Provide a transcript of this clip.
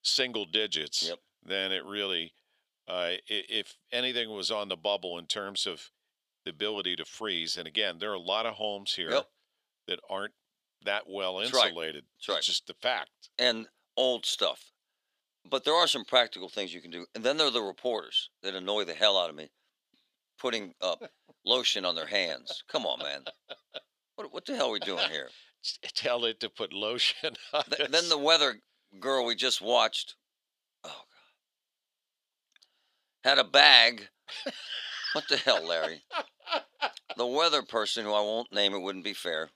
single digits, yep. then it really, uh, if anything was on the bubble in terms of the ability to freeze. And again, there are a lot of homes here yep. that aren't that well That's insulated. Right. That's it's right. just the fact and old stuff, but there are some practical things you can do. And then there are the reporters that annoy the hell out of me putting up lotion on their hands. Come on, man. What, what the hell are we doing here? tell it to put lotion on. Th- then the weather girl we just watched, oh god. had a bag. what the hell, Larry? the weather person who I won't name it wouldn't be fair.